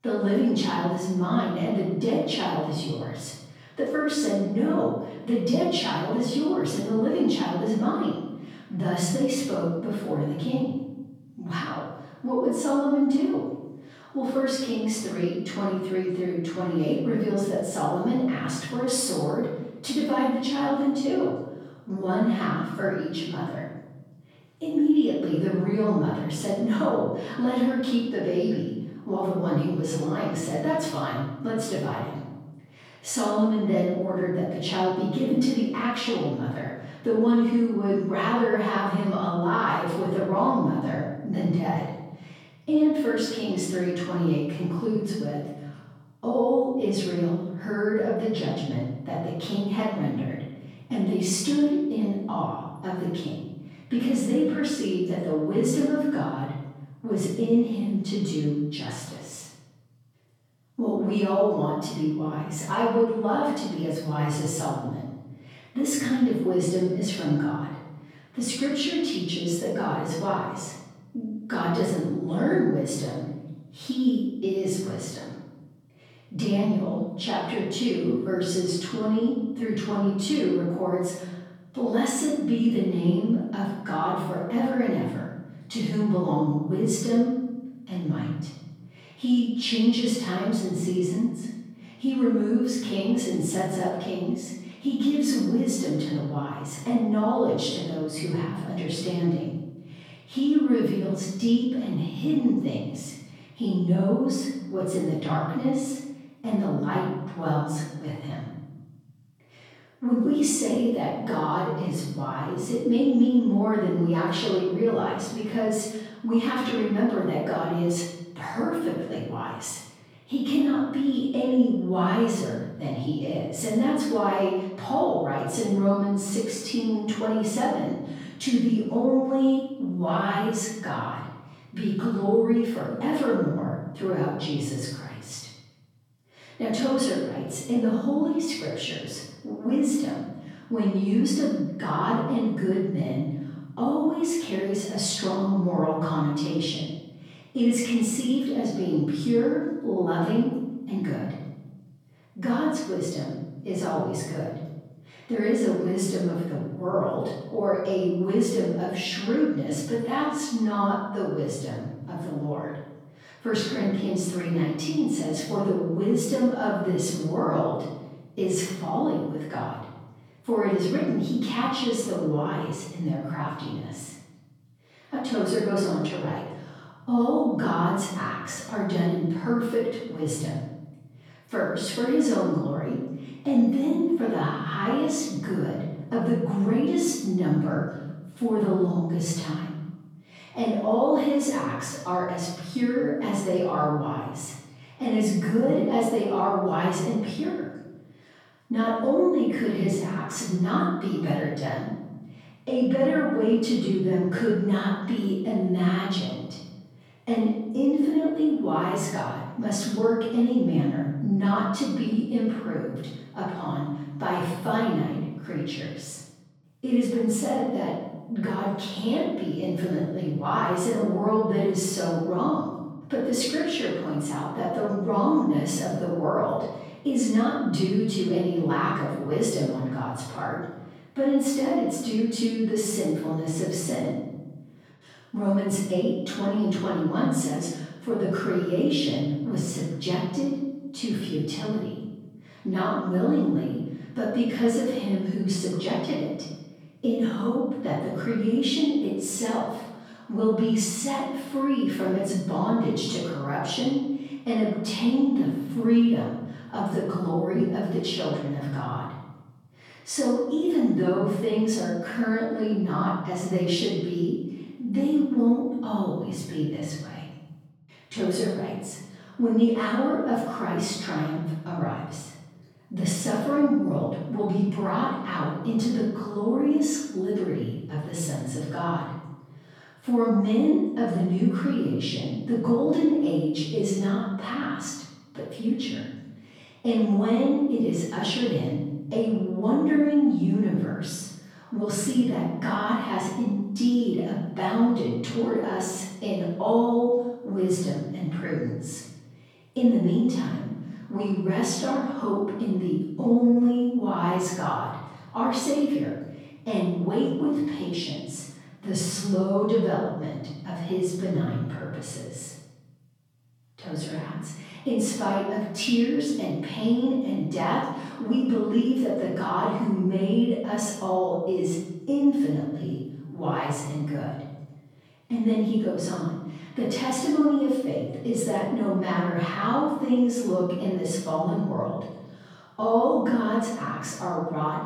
the living child is mine, and the dead child is yours. The first said, No, the dead child is yours, and the living child is mine. Thus they spoke before the king. Wow, what would Solomon do? Well, 1 Kings 3 23 through 28 reveals that Solomon asked for a sword to divide the child in two one half for each mother immediately the real mother said no let her keep the baby while the one who was lying said that's fine let's divide him solomon then ordered that the child be given to the actual mother the one who would rather have him alive with the wrong mother than dead and first kings 3:28 concludes with all israel heard of the judgment that the king had rendered and they stood in awe of the king because they perceived that the wisdom of God was in him to do justice. Well, we all want to be wise. I would love to be as wise as Solomon. This kind of wisdom is from God. The scripture teaches that God is wise. God doesn't learn wisdom, He is wisdom. Daniel chapter 2 verses 20 through 22 records Blessed be the name of God forever and ever to whom belong wisdom and might he changes times and seasons he removes kings and sets up kings he gives wisdom to the wise and knowledge to those who have understanding he reveals deep and hidden things he knows what's in the darkness and the light dwells with him. When we say that God is wise, it may mean more than we actually realize because we have to remember that God is perfectly wise. He cannot be any wiser than he is. And that's why Paul writes in Romans 16:27 to the only wise God. Be glory forevermore throughout Jesus Christ. Now, Tozer writes, in the Holy Scriptures, wisdom, when used of God and good men, always carries a strong moral connotation. It is conceived as being pure, loving, and good. God's wisdom is always good. There is a wisdom of the world or a wisdom of shrewdness, but that's not the wisdom of the Lord. 1 Corinthians 3.19 says, For the wisdom of this world is folly with God, for it is written, He catches the wise in their craftiness. Atozer goes on to write, All God's acts are done in perfect wisdom, first for His own glory, and then for the highest good of the greatest number for the longest time. And all his acts are as pure as they are wise, and as good as they are wise and pure. Not only could his acts not be better done, a better way to do them could not be imagined. An infinitely wise God must work in a manner not to be improved upon by finite creatures. It has been said that. God can't be infinitely wise in a world that is so wrong. But the scripture points out that the wrongness of the world is not due to any lack of wisdom on God's part, but instead it's due to the sinfulness of sin. Romans 8 20 and 21 says, For the creation was subjected to futility, not willingly, but because of him who subjected it. In hope that the creation itself will be set free from its bondage to corruption and obtain the freedom of the glory of the children of God. So, even though things are currently not as they should be, they won't always be this way. Tozer writes When the hour of Christ's triumph arrives, the suffering world will be brought out into the glorious liberty of the sons of God. For men of the new creation, the golden age is not past, but future. And when it is ushered in, a wondering universe will see that God has indeed abounded toward us in all wisdom and prudence. In the meantime, we rest our hope in the only wise God, our Savior, and wait with patience the slow development of His benign purposes. Tozer adds In spite of tears and pain and death, we believe that the God who made us all is infinitely wise and good. And then he goes on, the testimony of faith is that no matter how things look in this fallen world, all God's acts are wrought